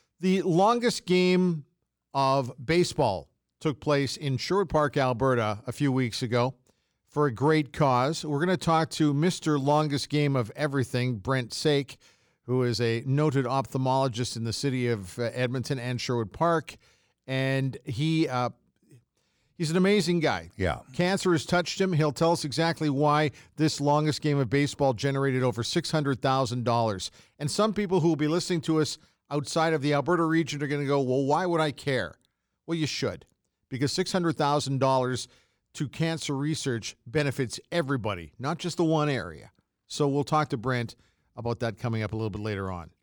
the longest game of baseball took place in Sherwood Park, Alberta a few weeks ago for a great cause. We're going to talk to Mr. Longest game of everything, Brent Sake, who is a noted ophthalmologist in the city of Edmonton and Sherwood Park. And he uh, he's an amazing guy. Yeah. Cancer has touched him. He'll tell us exactly why this longest game of baseball generated over six hundred thousand dollars. And some people who will be listening to us outside of the Alberta region are going to go, "Well, why would I care?" Well, you should, because six hundred thousand dollars to cancer research benefits everybody, not just the one area. So we'll talk to Brent about that coming up a little bit later on.